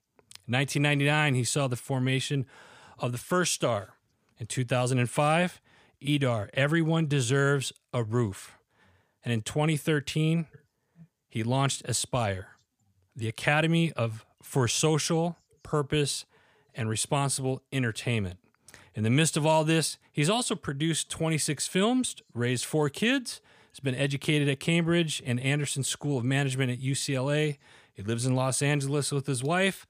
he saw the formation of the first star. In 2005, Edar, everyone deserves a roof. And in 2013, he launched Aspire, the Academy of for social purpose and responsible entertainment. In the midst of all this, he's also produced 26 films, raised four kids, has been educated at Cambridge and Anderson School of Management at UCLA. He lives in Los Angeles with his wife